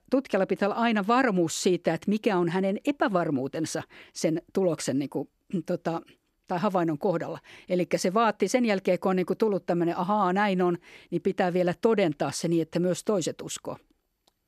tutkijalla pitää olla aina varmuus siitä, että mikä on hänen epävarmuutensa sen tuloksen. Niin kuin, tota, tai havainnon kohdalla. Eli se vaatii sen jälkeen, kun on niinku tullut tämmöinen ahaa, näin on, niin pitää vielä todentaa se niin, että myös toiset uskoo.